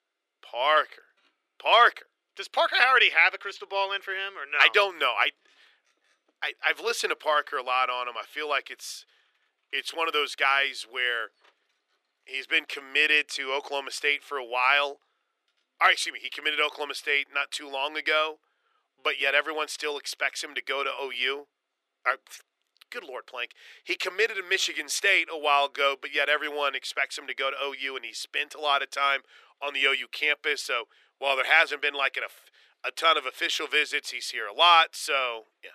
Parker, Parker. Does Parker already have a crystal ball in for him, or no? I don't know. I, I, I've listened to Parker a lot on him. I feel like it's it's one of those guys where he's been committed to oklahoma state for a while or, excuse me he committed to oklahoma state not too long ago but yet everyone still expects him to go to ou or, good lord plank he committed to michigan state a while ago but yet everyone expects him to go to ou and he spent a lot of time on the ou campus so while there hasn't been like an, a ton of official visits he's here a lot so